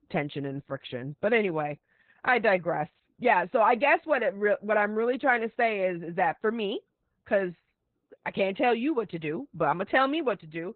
tension and friction, but anyway, I digress. Yeah, so I guess what it re- what I'm really trying to say is is that for me, cause I can't tell you what to do, but I'm gonna tell me what to do.